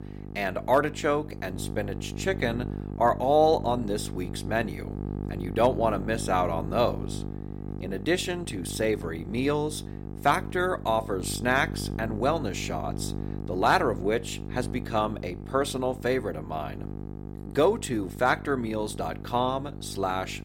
and artichoke and spinach chicken are all on this week's menu and you don't want to miss out on those in addition to savory meals factor offers snacks and wellness shots the latter of which has become a personal favorite of mine go to factormeals.com slash